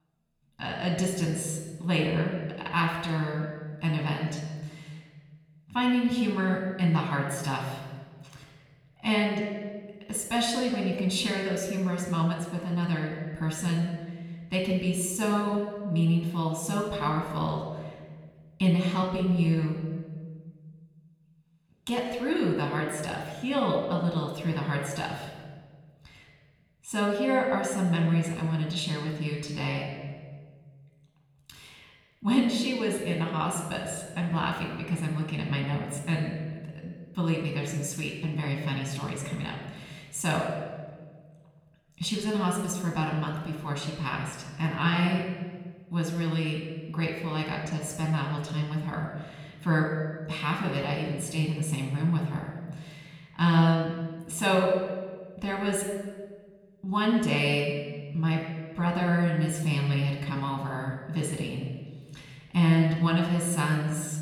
a distance later after an event. Finding humor in the hard stuff. And especially when you can share those humorous moments with another person, they can be so meaningful, so powerful in helping you get through the hard stuff, heal a little through the hard stuff. So here are some memories I wanted to share with you today. When she was in a hospice, I'm laughing because I'm looking at my notes. And believe me, there's some sweet and very funny stories coming up. So she was in hospice for about a month before she passed. And I was really grateful i got to spend that whole time with her for half of it i even stayed in the same room with her um, so there was one day my brother and his family had come over visiting and one of his sons